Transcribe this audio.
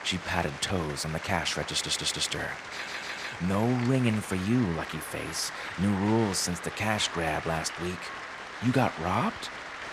She patted toes on the cash register. No ringing for you, Lucky Face. New rules since the cash grab last week. You got robbed?